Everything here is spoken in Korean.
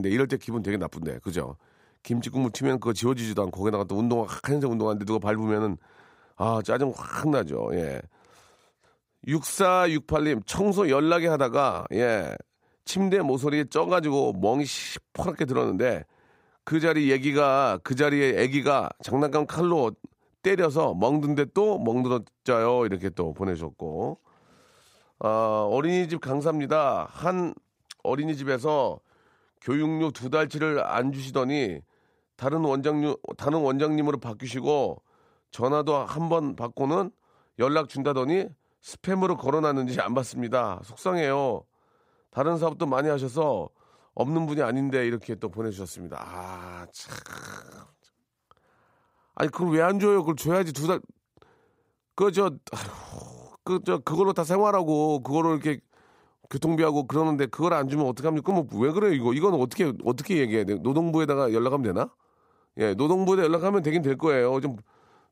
이럴 때 기분 되게 나쁜데, 그죠? 김치국물 튀면 그 지워지지도 않고, 거기다가 또 운동화, 한색 운동화인데, 누가 밟으면은, 아, 짜증 확 나죠, 예. 6468님, 청소 연락이 하다가, 예. 침대 모서리에 쪄가지고 멍이 시퍼렇게 들었는데 그 자리 얘기가 그 자리에 아기가 장난감 칼로 때려서 멍든데 또 멍들었쪄요 이렇게 또 보내셨고 어~ 린이집 강사입니다 한 어린이집에서 교육료 두달 치를 안 주시더니 다른, 원장료, 다른 원장님으로 바뀌시고 전화도 한번 받고는 연락 준다더니 스팸으로 걸어놨는지 안받습니다 속상해요. 다른 사업도 많이 하셔서 없는 분이 아닌데 이렇게 또 보내주셨습니다. 아참 아니 그걸왜안 줘요? 그걸 줘야지 두달그저그저 그, 그걸로 다 생활하고 그걸로 이렇게 교통비하고 그러는데 그걸 안 주면 어떡합니까? 뭐왜 그래 요 이거 이건 어떻게 어떻게 얘기해야 돼요? 노동부에다가 연락하면 되나? 예 노동부에 연락하면 되긴 될 거예요. 좀좀